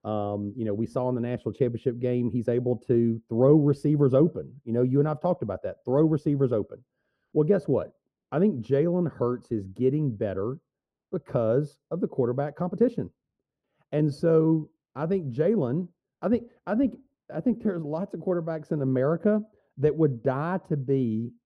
Um, you know, we saw in the national championship game he's able to throw receivers open. You know, you and I've talked about that. Throw receivers open. Well, guess what? I think Jalen Hurts is getting better. Because of the quarterback competition. And so I think Jalen, I think I think I think there's lots of quarterbacks in America that would die to be